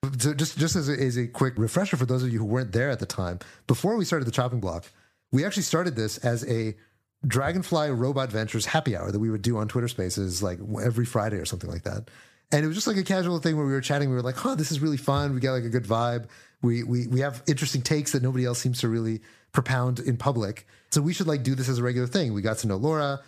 So, just, just as, a, as a quick refresher for those of you who weren't there at the time, before we started the chopping block, we actually started this as a Dragonfly Robot Ventures happy hour that we would do on Twitter Spaces like every Friday or something like that. And it was just like a casual thing where we were chatting. We were like, huh, this is really fun. We got like a good vibe. We, we, we have interesting takes that nobody else seems to really propound in public. So, we should like do this as a regular thing. We got to know Laura.